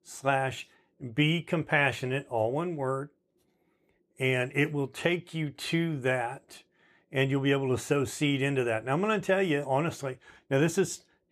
slash compassionate, all one word, and it will take you to that, and you'll be able to sow seed into that. Now I'm going to tell you honestly. Now this is